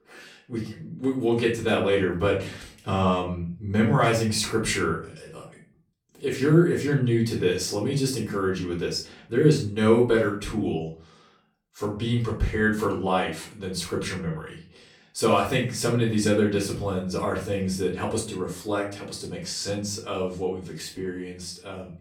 We, we we'll get to that later, but um, memorizing scripture. Uh, if you're if you're new to this, let me just encourage you with this. There is no better tool for being prepared for life than scripture memory. So I think so many of these other disciplines are things that help us to reflect, help us to make sense of what we've experienced. Um,